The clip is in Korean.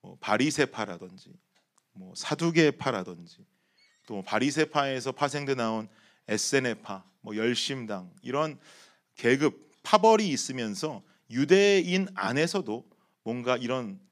바리세파라든지 뭐 사두개파라든지 또 바리세파에서 파생돼 나온 에세네파 뭐 열심당 이런 계급 파벌이 있으면서 유대인 안에서도 뭔가 이런